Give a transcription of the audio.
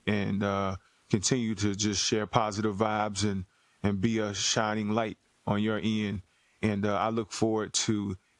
and uh Continue to just share positive vibes and and be a shining light on your end. And uh, I look forward to